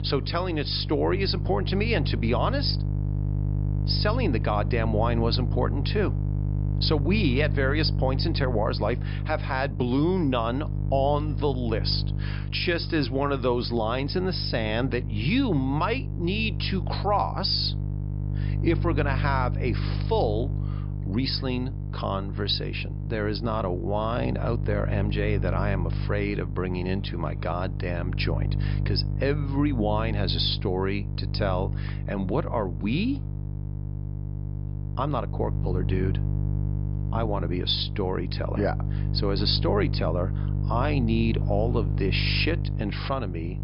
So, telling its story is important to me, and to be honest, Selling the goddamn wine was important too. So, we at various points in Terroir's life have had Blue Nun on the list, just as one of those lines in the sand that you might need to cross if we're going to have a full Riesling conversation. There is not a wine out there, MJ, that I am afraid of bringing into my goddamn joint because every wine has a story to tell. And what are we? I'm not a cork puller dude. I want to be a storyteller. Yeah. So as a storyteller, I need all of this shit in front of me